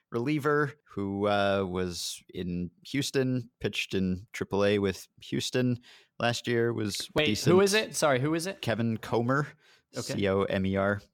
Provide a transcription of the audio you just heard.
Reliever who uh, was in Houston, pitched in AAA with Houston last year was. Wait, decent. who is it? Sorry, who is it? Kevin Comer, okay. C O M E R,